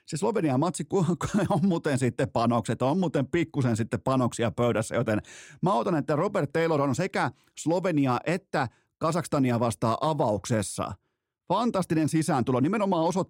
Se Slovenia matsi on muuten sitten panokset, on muuten pikkusen sitten panoksia pöydässä, joten mä otan, että Robert Taylor on sekä Slovenia että Kasakstania vastaa avauksessa. Fantastinen sisääntulo nimenomaan